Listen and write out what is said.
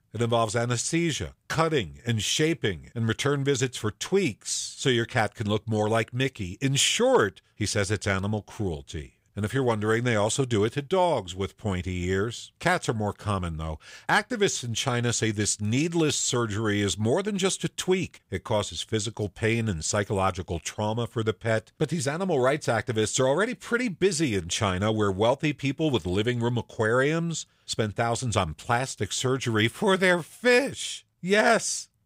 It involves anesthesia, cutting and shaping and return visits for tweaks so your cat can look more like Mickey. In short, he says it's animal cruelty. And if you're wondering, they also do it to dogs with pointy ears. Cats are more common, though. Activists in China say this needless surgery is more than just a tweak, it causes physical pain and psychological trauma for the pet. But these animal rights activists are already pretty busy in China, where wealthy people with living room aquariums spend thousands on plastic surgery for their fish. Yes.